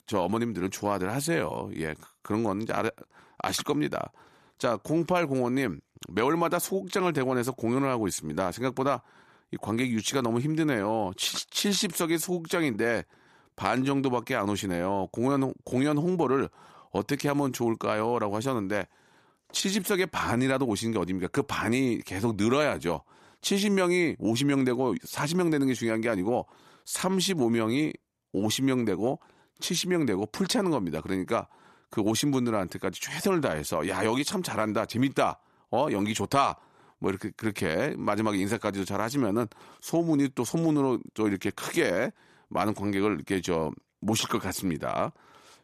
저 어머님들은 좋아들 하세요. 예, 그런 건 알아, 아실 겁니다. 자, 0805님 매월마다 소극장을 대관해서 공연을 하고 있습니다. 생각보다 관객 유치가 너무 힘드네요. 7 0석의 소극장인데 반 정도밖에 안 오시네요. 공연, 공연 홍보를 어떻게 하면 좋을까요 라고 하셨는데 70석의 반이라도 오시는 게 어딥니까? 그 반이 계속 늘어야죠. 70명이 50명 되고 40명 되는 게 중요한 게 아니고 35명이 50명 되고 70명 되고 풀치 하는 겁니다. 그러니까 그 오신 분들한테까지 최선을 다해서 야 여기 참 잘한다 재밌다. 어 연기 좋다 뭐 이렇게 그렇게 마지막에 인사까지도 잘 하시면은 소문이 또 소문으로 또 이렇게 크게 많은 관객을 이렇게 저 모실 것 같습니다.